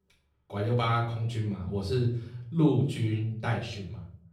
拐六八空军嘛，我是陆军代训嘛。嗯